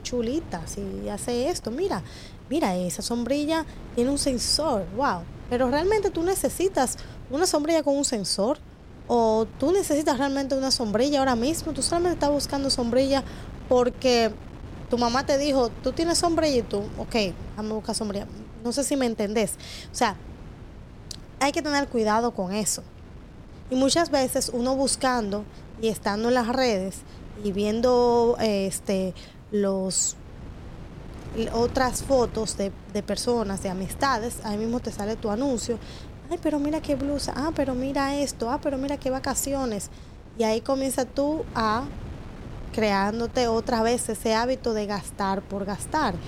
chulita, sí hace esto, mira. Mira esa sombrilla, tiene un sensor, wow. Pero realmente tú necesitas una sombrilla con un sensor o tú necesitas realmente una sombrilla ahora mismo. Tú solamente estás buscando sombrilla porque tu mamá te dijo, tú tienes sombrilla y tú, ok, déjame buscar sombrilla. No sé si me entendés. O sea, hay que tener cuidado con eso. Y muchas veces uno buscando y estando en las redes y viendo este, los otras fotos de, de personas, de amistades, ahí mismo te sale tu anuncio, ay, pero mira qué blusa, ah, pero mira esto, ah, pero mira qué vacaciones. Y ahí comienza tú a creándote otras veces ese hábito de gastar por gastar